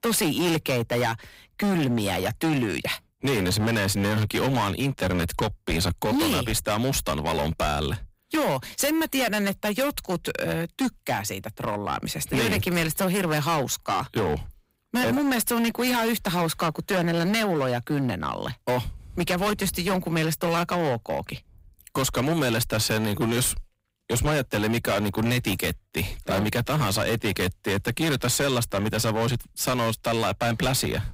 tosi ilkeitä ja kylmiä ja tylyjä. Niin, ja se menee sinne johonkin omaan internetkoppiinsa kotona niin. ja pistää mustan valon päälle. Joo, sen mä tiedän, että jotkut ö, tykkää siitä trollaamisesta. Niin. Joidenkin mielestä se on hirveän hauskaa. Joo. Mä, Et... Mun mielestä se on niinku ihan yhtä hauskaa kuin työnellä neuloja kynnen alle. Oh. Mikä voi tietysti jonkun mielestä olla aika okkin. Koska mun mielestä se, niin kun jos, jos mä ajattelen mikä on niin netiketti Kyllä. tai mikä tahansa etiketti, että kirjoita sellaista, mitä sä voisit sanoa tällä päin pläsiä.